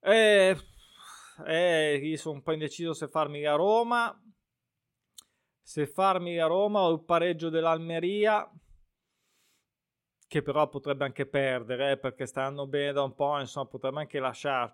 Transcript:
e eh, eh, io sono un po' indeciso se farmi la Roma se farmi la Roma o il pareggio dell'Almeria che però potrebbe anche perdere eh, perché stanno bene da un po' insomma potremmo anche